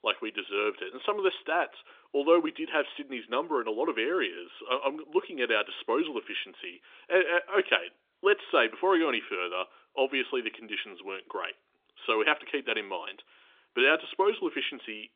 like we deserved it. And some of the stats, although we did have Sydney's number in a lot of areas, I'm looking at our disposal efficiency. Okay, let's say before I go any further, obviously the conditions weren't great. So, we have to keep that in mind. But our disposal efficiency